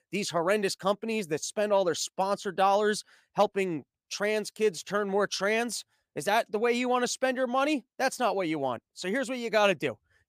these horrendous companies that spend all their sponsor dollars helping trans kids turn more trans. Is that the way you want to spend your money? That's not what you want. So here's what you got to do.